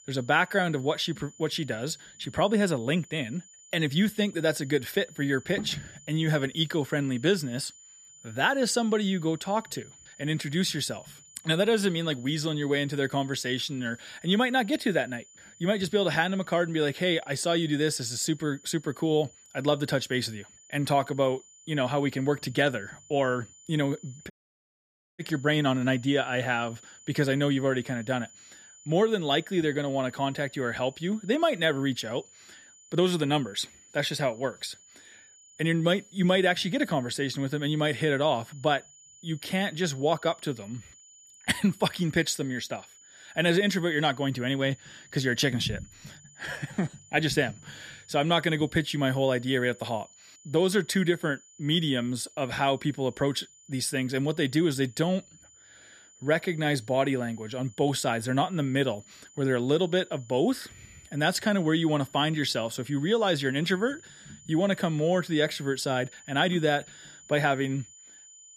There's a background of what she what she does. She probably has a LinkedIn, and if you think that that's a good fit for your pitch, and you have an eco-friendly business that is somebody you go talk to and introduce yourself now that doesn't mean like weaseling your way into their conversation or and you might not get to that night you might just be able to hand them a card and be like hey i saw you do this this is super super cool i'd love to touch base with you and talk about you know how we can work together or you know pick your brain on an idea i have because i know you've already kind of done it more than likely they're going to want to contact you or help you they might never reach out but those are the numbers that's just how it works and you might you might actually get a conversation with them and you might hit it off but you can't just walk up to them and fucking pitch them your stuff and as an introvert you're not going to anyway because you're a chicken shit i just am so i'm not going to go pitch you my whole idea right at the hop those are two different mediums of how people approach these things and what they do is they don't recognize body language on both sides they're not in the middle where they're a little bit of both and that's kind of where you want to find yourself so if you realize you're an introvert you want to come more to the extrovert side and i do that by having